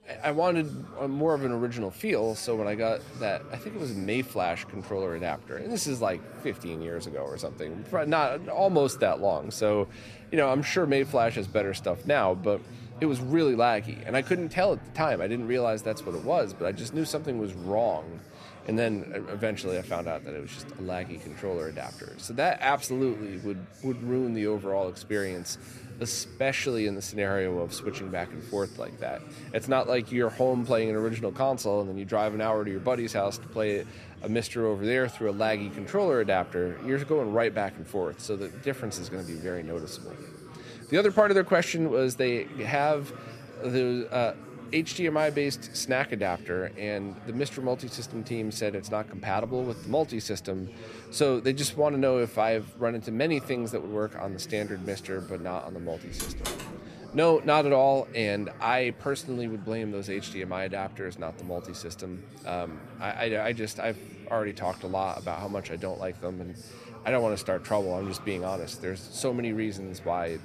I wanted a more of an original feel so when I got that I think it was a Mayflash controller adapter and this is like 15 years ago or something not almost that long so you know I'm sure Mayflash has better stuff now but it was really laggy and I couldn't tell at the time I didn't realize that's what it was but I just knew something was wrong and then eventually I found out that it was just a laggy controller adapter so that absolutely would would ruin the overall experience Especially in the scenario of switching back and forth like that. It's not like you're home playing an original console and then you drive an hour to your buddy's house to play a Mr. Over there through a laggy controller adapter. You're going right back and forth. So the difference is going to be very noticeable. The other part of their question was they have the. Uh, hdmi-based snack adapter and the mister Multisystem team said it's not compatible with the multi-system so they just want to know if i've run into many things that would work on the standard mister but not on the multi-system no not at all and i personally would blame those hdmi adapters not the multi-system um, I, I, I just i've already talked a lot about how much i don't like them and i don't want to start trouble i'm just being honest there's so many reasons why